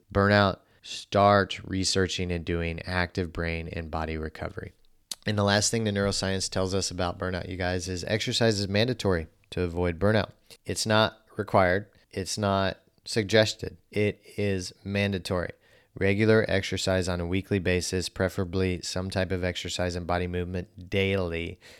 burnout, start researching and doing active brain and body recovery. And the last thing the neuroscience tells us about burnout you guys is exercise is mandatory. To avoid burnout, it's not required. It's not suggested. It is mandatory. Regular exercise on a weekly basis, preferably some type of exercise and body movement daily,